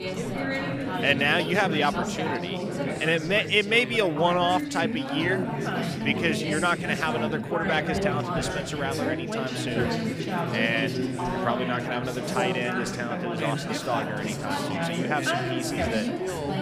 And now you have the opportunity, and it may it may be a one off type of year, because you're not going to have another quarterback as talented as Spencer Rattler anytime soon. And you're probably not going to have another tight end as talented as Austin Stogner anytime soon. So you have some pieces that